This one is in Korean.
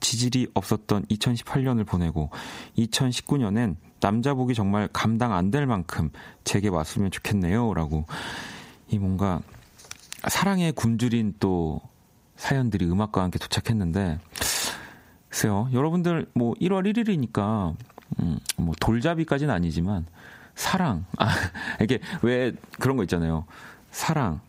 지질이 없었던 2018년을 보내고 2019년엔 남자복이 정말 감당 안될 만큼 제게 왔으면 좋겠네요라고 이 뭔가 사랑의 굶주린 또 사연들이 음악과 함께 도착했는데 보세요. 여러분들 뭐 1월 1일이니까 음, 뭐 돌잡이까지는 아니지만 사랑. 아 이게 왜 그런 거 있잖아요. 사랑